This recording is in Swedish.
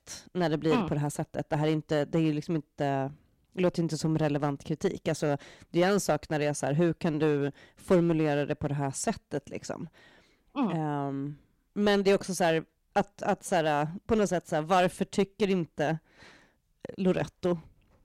när det blir mm. på det här sättet. Det här är inte... Det är liksom inte det låter inte som relevant kritik. Alltså, det är en sak när det är så här, hur kan du formulera det på det här sättet? Liksom? Mm. Um, men det är också så här, att, att så här, på något sätt, så här, varför tycker inte Loretto